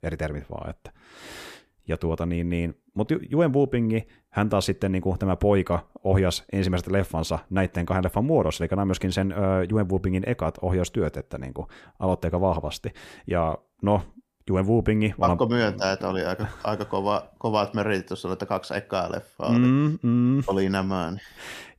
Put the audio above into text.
termit vaan, että ja tuota niin, niin. Mutta Juen Wupingi, hän taas sitten niin kuin, tämä poika ohjas ensimmäiset leffansa näiden kahden leffan muodossa, eli nämä myöskin sen uh, Juen Wupingin ekat ohjaustyöt, että niin aloitte vahvasti. Ja no, Juen ollaan... myöntää, että oli aika, aika kova, kovaat että, että kaksi ekkaa leffaa mm, niin, mm. oli, nämä. Niin.